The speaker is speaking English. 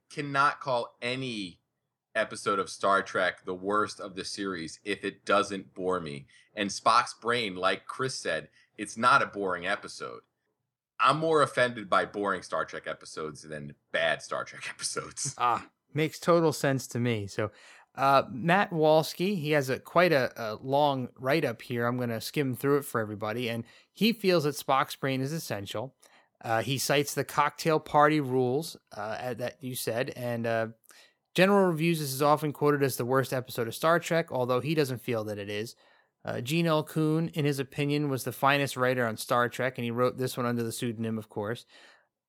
cannot call any episode of Star Trek the worst of the series if it doesn't bore me. And Spock's brain, like Chris said, it's not a boring episode. I'm more offended by boring Star Trek episodes than bad Star Trek episodes. Ah, makes total sense to me. So, uh, Matt Walski he has a quite a, a long write up here. I'm going to skim through it for everybody, and he feels that Spock's brain is essential. Uh, he cites the cocktail party rules uh, that you said, and uh, general reviews. This is often quoted as the worst episode of Star Trek, although he doesn't feel that it is. Uh, Gene L. Coon, in his opinion, was the finest writer on Star Trek, and he wrote this one under the pseudonym, of course,